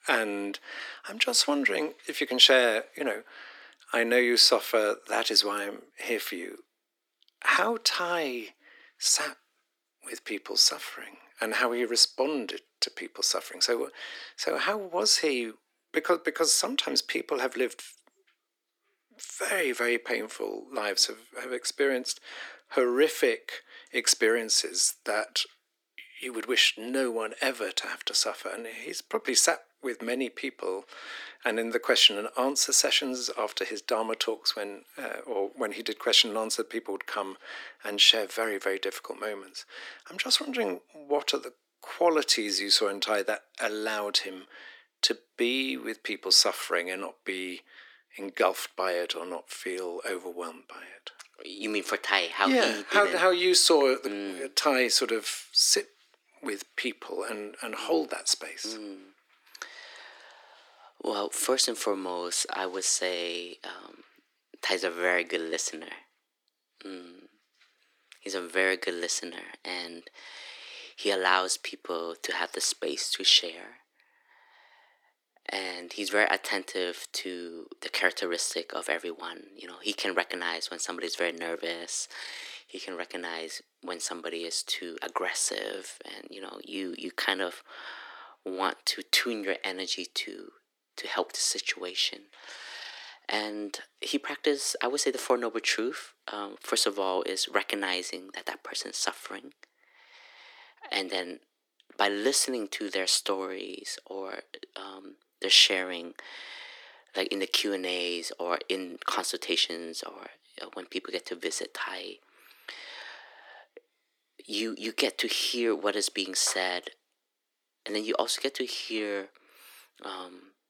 And I'm just wondering if you can share, you know, i know you suffer that is why i'm here for you how tai sat with people suffering and how he responded to people suffering so, so how was he because because sometimes people have lived very very painful lives have, have experienced horrific experiences that you would wish no one ever to have to suffer and he's probably sat with many people and in the question and answer sessions after his Dharma talks, when uh, or when he did question and answer, people would come and share very, very difficult moments. I'm just wondering what are the qualities you saw in Tai that allowed him to be with people suffering and not be engulfed by it or not feel overwhelmed by it? You mean for Tai, Yeah, he how, how you saw mm. Thai sort of sit with people and, and mm. hold that space? Mm. Well, first and foremost, I would say um, Ty's a very good listener. Mm. He's a very good listener and he allows people to have the space to share. And he's very attentive to the characteristic of everyone. You know, he can recognize when somebody's very nervous, he can recognize when somebody is too aggressive. And, you know, you, you kind of want to tune your energy to. To help the situation, and he practiced. I would say the four noble truth. Um, first of all, is recognizing that that person's suffering, and then by listening to their stories or um, their sharing, like in the Q and As or in consultations or you know, when people get to visit Thai, you you get to hear what is being said, and then you also get to hear. Um,